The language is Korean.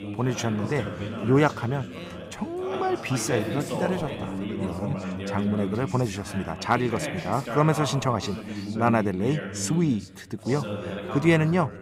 보내주셨는데 요약하면 정말 비사이드가 기다려졌다. 이런 장문의 글을 보내주셨습니다. 잘 읽었습니다. 그러면서 신청하신 라나델레이 스위트 듣고요. 그 뒤에는요.